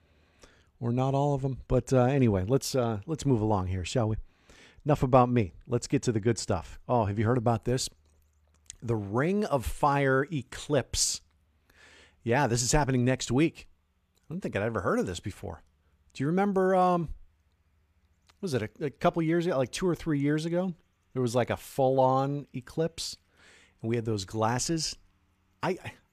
or not all of them. But uh, anyway, let's uh, let's move along here, shall we? Enough about me. Let's get to the good stuff. Oh, have you heard about this? The Ring of Fire Eclipse. Yeah, this is happening next week. I don't think I'd ever heard of this before. Do you remember, um, was it a, a couple years ago, like two or three years ago? It was like a full on eclipse. And we had those glasses. I. I